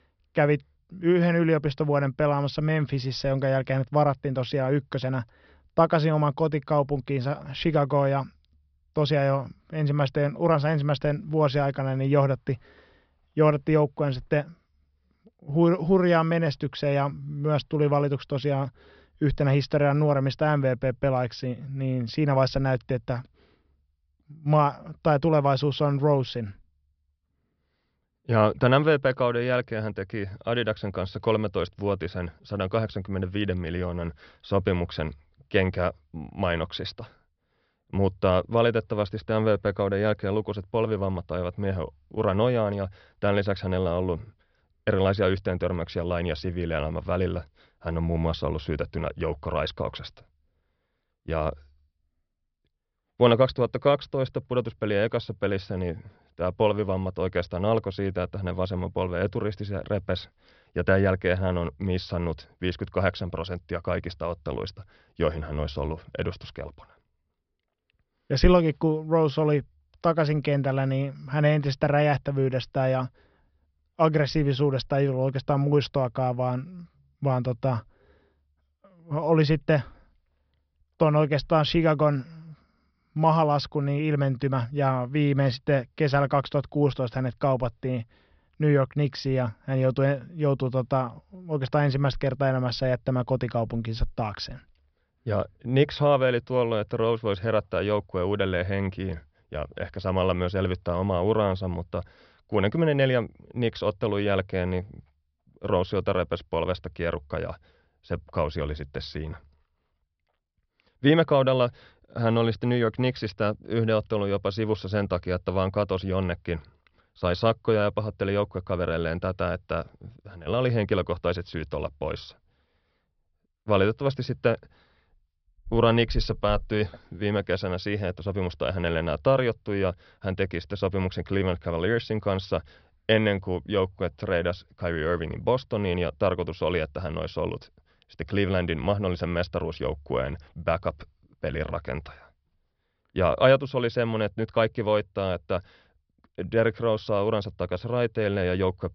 kävi yhden yliopistovuoden pelaamassa Memphisissä, jonka jälkeen hänet varattiin tosiaan ykkösenä takaisin oman kotikaupunkiinsa Chicagoon ja tosiaan jo ensimmäisten, uransa ensimmäisten vuosi aikana niin johdatti, johdatti joukkueen sitten hurjaa menestykseen ja myös tuli valituksi tosiaan yhtenä historian nuoremmista MVP-pelaiksi, niin siinä vaiheessa näytti, että maa, tai tulevaisuus on Rosen. tämän MVP-kauden jälkeen hän teki Adidaksen kanssa 13-vuotisen 185 miljoonan sopimuksen kenkämainoksista. Mutta valitettavasti sitten MVP-kauden jälkeen lukuiset polvivammat ajavat miehen uranojaan ja tämän lisäksi hänellä on ollut erilaisia törmäyksiä lain ja siviilielämän välillä. Hän on muun muassa ollut syytettynä joukkoraiskauksesta. Ja vuonna 2012 pudotuspeliä ekassa pelissä, niin tämä polvivammat oikeastaan alkoi siitä, että hänen vasemman polven ja repes. Ja tämän jälkeen hän on missannut 58 prosenttia kaikista otteluista, joihin hän olisi ollut edustuskelpona. Ja silloinkin, kun Rose oli takaisin kentällä, niin hänen entistä räjähtävyydestä ja aggressiivisuudesta, ei ollut oikeastaan muistoakaan, vaan, vaan tota, oli sitten tuon oikeastaan Chicagon mahalaskun niin ilmentymä ja viimein sitten kesällä 2016 hänet kaupattiin New York Knicksiin ja hän joutui, joutui tota, oikeastaan ensimmäistä kertaa elämässä jättämään kotikaupunkinsa taakseen. Ja Knicks haaveili tuolloin, että Rose voisi herättää joukkueen uudelleen henkiin ja ehkä samalla myös selvittää omaa uraansa, mutta 64 nix ottelun jälkeen niin Rousiota polvesta kierrukka ja se kausi oli sitten siinä. Viime kaudella hän oli sitten New York Knicksistä yhden ottelun jopa sivussa sen takia, että vaan katosi jonnekin. Sai sakkoja ja pahoitteli joukkuekavereilleen tätä, että hänellä oli henkilökohtaiset syyt olla poissa. Valitettavasti sitten Ura Nixissä päättyi viime kesänä siihen, että sopimusta ei hänelle enää tarjottu ja hän teki sitten sopimuksen Cleveland Cavaliersin kanssa ennen kuin joukkue treidasi Kyrie Irvingin Bostoniin ja tarkoitus oli, että hän olisi ollut sitten Clevelandin mahdollisen mestaruusjoukkueen backup pelirakentaja. Ja ajatus oli semmoinen, että nyt kaikki voittaa, että Derrick Rose saa uransa takaisin raiteille ja joukkue